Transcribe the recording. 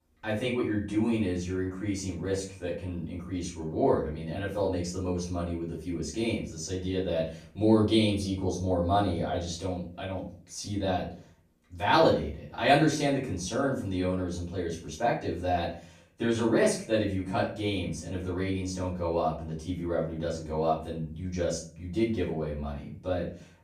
I think what you're doing is you're increasing risk that can increase reward. I mean, the NFL makes the most money with the fewest games. This idea that more games equals more money, I just don't, I don't see that validated. I understand the concern from the owners and players perspective that there's a risk that if you cut games and if the ratings don't go up and the TV revenue doesn't go up then you just you did give away money. But